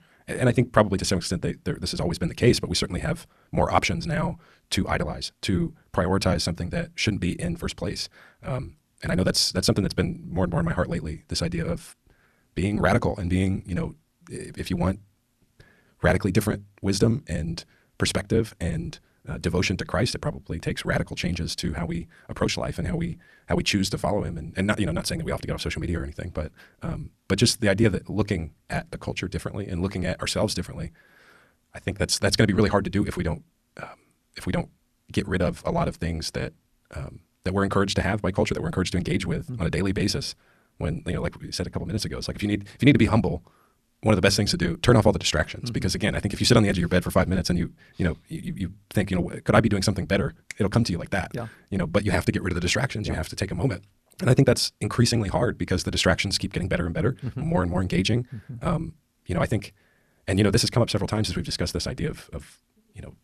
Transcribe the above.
And I think probably to some extent they, this has always been the case, but we certainly have more options now to idolize, to prioritize something that shouldn't be in first place. Um, and I know that's that's something that's been more and more in my heart lately. This idea of being radical and being, you know, if, if you want radically different wisdom and. Perspective and uh, devotion to Christ—it probably takes radical changes to how we approach life and how we, how we choose to follow Him, and and not you know not saying that we all have to get off social media or anything, but um, but just the idea that looking at the culture differently and looking at ourselves differently—I think that's that's going to be really hard to do if we don't um, if we don't. Get rid of a lot of things that um, that we're encouraged to have by culture, that we're encouraged to engage with mm. on a daily basis. When you know, like we said a couple of minutes ago, it's like if you need if you need to be humble, one of the best things to do turn off all the distractions. Mm. Because again, I think if you sit on the edge of your bed for five minutes and you you know you you think you know could I be doing something better, it'll come to you like that. Yeah. You know, but you have to get rid of the distractions. You yeah. have to take a moment, and I think that's increasingly hard because the distractions keep getting better and better, mm-hmm. more and more engaging. Mm-hmm. Um, you know, I think, and you know, this has come up several times as we've discussed this idea of of you know